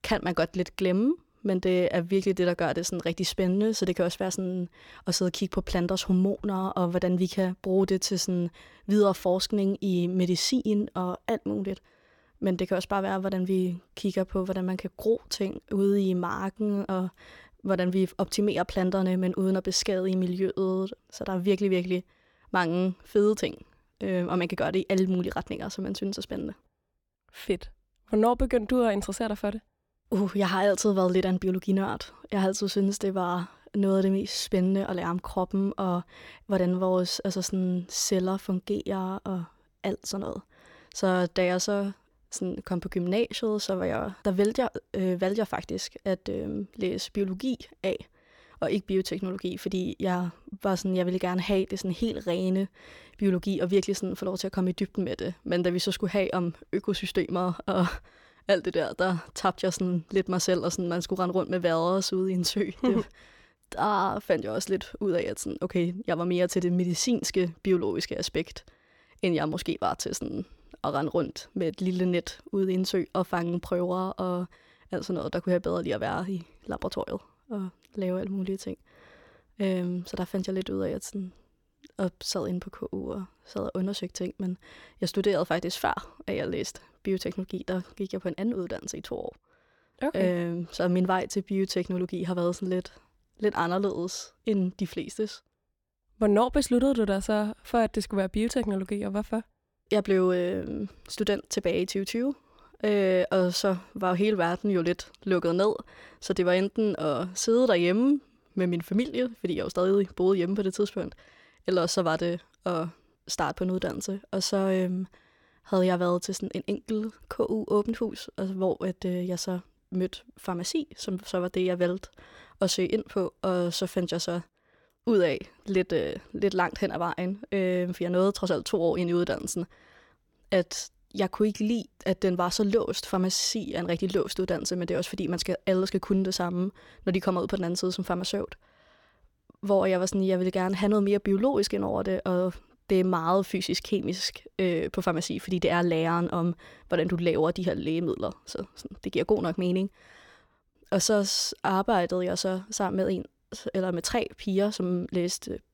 kan man godt lidt glemme men det er virkelig det, der gør det sådan rigtig spændende. Så det kan også være sådan at sidde og kigge på planters hormoner, og hvordan vi kan bruge det til sådan videre forskning i medicin og alt muligt. Men det kan også bare være, hvordan vi kigger på, hvordan man kan gro ting ude i marken, og hvordan vi optimerer planterne, men uden at beskade i miljøet. Så der er virkelig, virkelig mange fede ting, og man kan gøre det i alle mulige retninger, som man synes er spændende. Fedt. Hvornår begyndte du at interessere dig for det? Uh, jeg har altid været lidt af en biologinørt. Jeg har altid syntes, det var noget af det mest spændende at lære om kroppen, og hvordan vores altså sådan, celler fungerer og alt sådan noget. Så da jeg så sådan kom på gymnasiet, så valgte jeg, jeg, øh, jeg faktisk at øh, læse biologi af, og ikke bioteknologi, fordi jeg, var sådan, jeg ville gerne have det sådan helt rene biologi, og virkelig sådan få lov til at komme i dybden med det. Men da vi så skulle have om økosystemer og alt det der, der tabte jeg sådan lidt mig selv, og sådan, man skulle rende rundt med vader og ude i en sø. Det, der fandt jeg også lidt ud af, at sådan, okay, jeg var mere til det medicinske, biologiske aspekt, end jeg måske var til sådan at rende rundt med et lille net ude i en sø og fange prøver og alt sådan noget, der kunne have bedre lige at være i laboratoriet og lave alle mulige ting. Um, så der fandt jeg lidt ud af, at sådan, og sad inde på KU og sad og undersøgte ting, men jeg studerede faktisk før, at jeg læste bioteknologi. Der gik jeg på en anden uddannelse i to år. Okay. Øh, så min vej til bioteknologi har været sådan lidt, lidt anderledes end de fleste. Hvornår besluttede du dig så for, at det skulle være bioteknologi, og hvorfor? Jeg blev øh, student tilbage i 2020, øh, og så var jo hele verden jo lidt lukket ned. Så det var enten at sidde derhjemme med min familie, fordi jeg jo stadig boede hjemme på det tidspunkt, eller så var det at starte på en uddannelse. Og så øhm, havde jeg været til sådan en enkelt KU-åbent hus, hvor at, øh, jeg så mødte farmaci, som så var det, jeg valgte at søge ind på. Og så fandt jeg så ud af lidt, øh, lidt langt hen ad vejen, øh, for jeg nåede trods alt to år ind i uddannelsen, at jeg kunne ikke lide, at den var så låst. Farmaci er en rigtig låst uddannelse, men det er også fordi, at skal, alle skal kunne det samme, når de kommer ud på den anden side som farmaceut hvor jeg var sådan, jeg ville gerne have noget mere biologisk ind over det, og det er meget fysisk-kemisk øh, på farmaci, fordi det er læreren om, hvordan du laver de her lægemidler. Så sådan, det giver god nok mening. Og så arbejdede jeg så sammen med en eller med tre piger, som læste